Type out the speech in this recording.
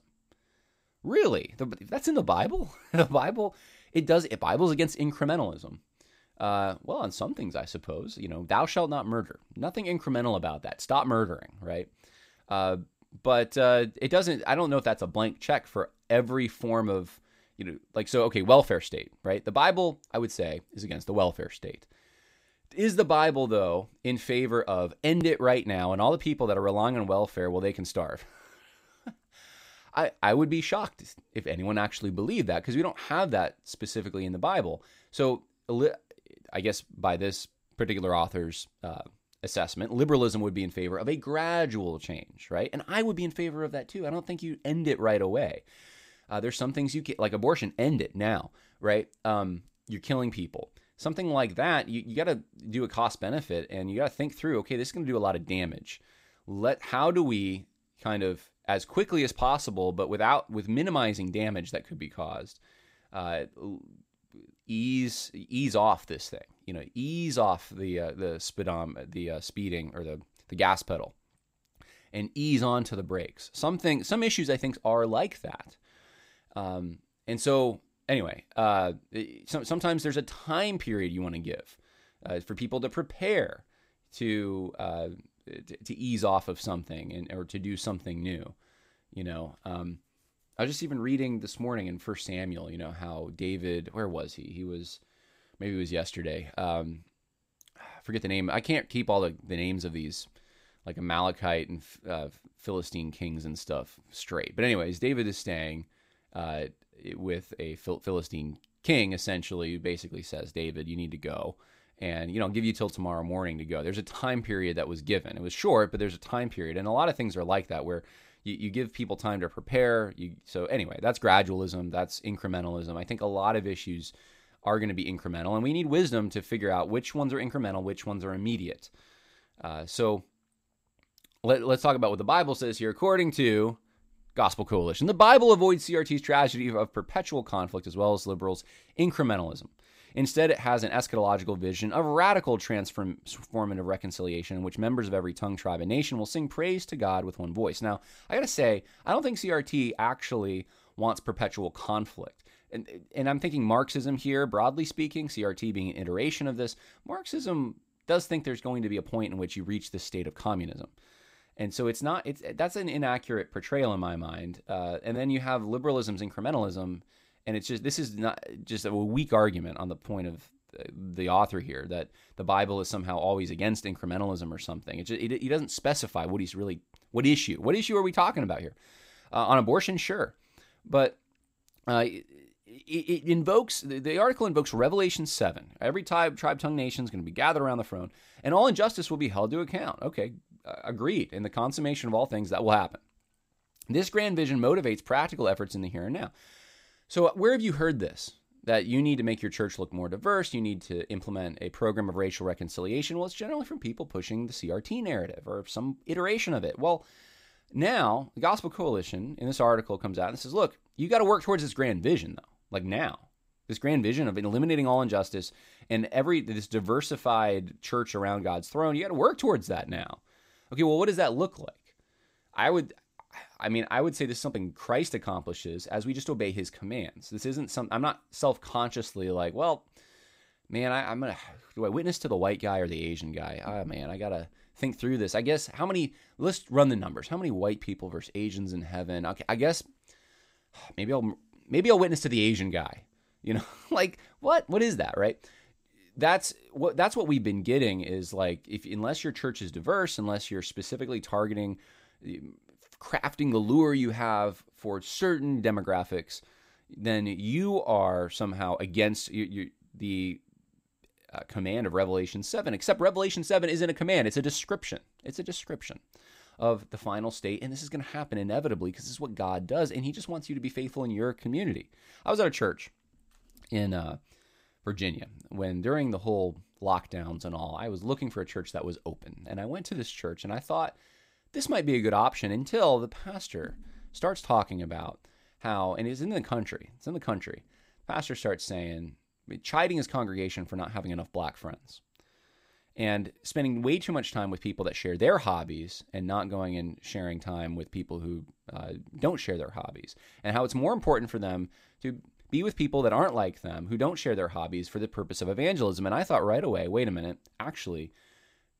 Really, the, that's in the Bible. the Bible, it does. The Bible's against incrementalism. Uh, well, on some things, I suppose. You know, Thou shalt not murder. Nothing incremental about that. Stop murdering, right? Uh, but uh, it doesn't. I don't know if that's a blank check for every form of, you know, like so. Okay, welfare state, right? The Bible, I would say, is against the welfare state. Is the Bible, though, in favor of end it right now and all the people that are relying on welfare, well, they can starve? I, I would be shocked if anyone actually believed that because we don't have that specifically in the Bible. So, I guess by this particular author's uh, assessment, liberalism would be in favor of a gradual change, right? And I would be in favor of that too. I don't think you end it right away. Uh, there's some things you can, like abortion, end it now, right? Um, you're killing people. Something like that, you, you got to do a cost benefit, and you got to think through. Okay, this is going to do a lot of damage. Let how do we kind of as quickly as possible, but without with minimizing damage that could be caused, uh, ease ease off this thing. You know, ease off the uh, the on speedom- the uh, speeding or the the gas pedal, and ease onto the brakes. Something some issues I think are like that, um, and so. Anyway, uh, so, sometimes there's a time period you want to give uh, for people to prepare to, uh, to to ease off of something and or to do something new, you know. Um, I was just even reading this morning in First Samuel, you know, how David, where was he? He was, maybe it was yesterday. Um, I forget the name. I can't keep all the, the names of these, like Amalekite and uh, Philistine kings and stuff straight. But anyways, David is staying uh, with a philistine king essentially who basically says david you need to go and you know give you till tomorrow morning to go there's a time period that was given it was short but there's a time period and a lot of things are like that where you, you give people time to prepare You so anyway that's gradualism that's incrementalism i think a lot of issues are going to be incremental and we need wisdom to figure out which ones are incremental which ones are immediate uh, so let, let's talk about what the bible says here according to Gospel Coalition. The Bible avoids CRT's tragedy of perpetual conflict as well as liberals' incrementalism. Instead, it has an eschatological vision of radical transformative reconciliation in which members of every tongue, tribe, and nation will sing praise to God with one voice. Now, I gotta say, I don't think CRT actually wants perpetual conflict. And, and I'm thinking Marxism here, broadly speaking, CRT being an iteration of this. Marxism does think there's going to be a point in which you reach this state of communism. And so it's not. It's that's an inaccurate portrayal in my mind. Uh, and then you have liberalism's incrementalism, and it's just this is not just a weak argument on the point of the author here that the Bible is somehow always against incrementalism or something. It he doesn't specify what he's really what issue. What issue are we talking about here? Uh, on abortion, sure, but uh, it, it invokes the, the article invokes Revelation seven. Every tribe, tribe, tongue, nation is going to be gathered around the throne, and all injustice will be held to account. Okay agreed in the consummation of all things that will happen this grand vision motivates practical efforts in the here and now so where have you heard this that you need to make your church look more diverse you need to implement a program of racial reconciliation well it's generally from people pushing the crt narrative or some iteration of it well now the gospel coalition in this article comes out and says look you got to work towards this grand vision though like now this grand vision of eliminating all injustice and every this diversified church around god's throne you got to work towards that now Okay, well, what does that look like? I would, I mean, I would say this is something Christ accomplishes as we just obey His commands. This isn't some—I'm not self-consciously like, well, man, I, I'm gonna do I witness to the white guy or the Asian guy? Oh man, I gotta think through this. I guess how many? Let's run the numbers. How many white people versus Asians in heaven? Okay, I guess maybe I'll maybe I'll witness to the Asian guy. You know, like what? What is that, right? That's what that's what we've been getting is like if unless your church is diverse unless you're specifically targeting crafting the lure you have for certain demographics then you are somehow against you, you the uh, command of revelation 7 except revelation 7 isn't a command it's a description it's a description of the final state and this is going to happen inevitably cuz this is what God does and he just wants you to be faithful in your community i was at a church in uh Virginia, when during the whole lockdowns and all, I was looking for a church that was open. And I went to this church and I thought, this might be a good option until the pastor starts talking about how, and it's in the country, it's in the country, the pastor starts saying, chiding his congregation for not having enough black friends and spending way too much time with people that share their hobbies and not going and sharing time with people who uh, don't share their hobbies and how it's more important for them to... Be with people that aren't like them, who don't share their hobbies, for the purpose of evangelism. And I thought right away, wait a minute, actually,